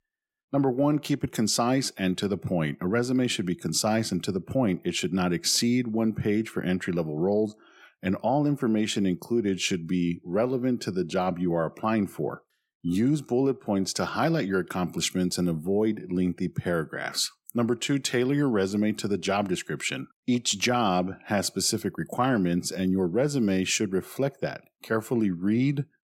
Number one, keep it concise and to the point. A resume should be concise and to the point, it should not exceed one page for entry level roles. And all information included should be relevant to the job you are applying for. Use bullet points to highlight your accomplishments and avoid lengthy paragraphs. Number two, tailor your resume to the job description. Each job has specific requirements, and your resume should reflect that. Carefully read